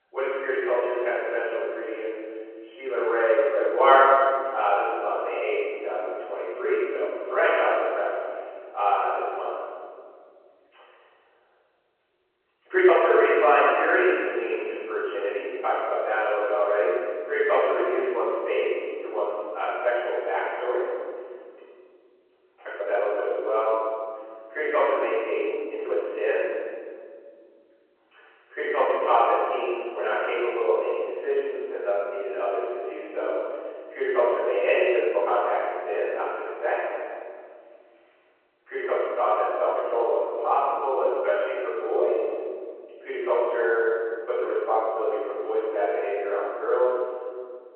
"What Is Purity Culture: Ten Essential Ingredients." Sheila Ray, Gregoire. Uh, this is on May eighth, two thousand twenty-three. So fresh off the press, uh, this month. Purity culture redefined purity to mean virginity. Talked about that a little bit already. Purity culture reduced one's faith to one's uh, sexual backstory. Talked about that a little bit as well. Purity culture made dating into a sin. Purity culture taught that teens were not capable of making decisions and thus needed others to do so. Purity culture made any physical contact a sin, not just sex purity culture taught that self-control wasn't possible, especially for boys. purity culture put the responsibility for boys' bad behavior on girls.